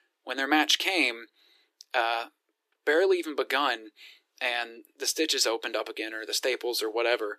When their match came, uh, barely even begun. And the stitches opened up again or the staples or whatever,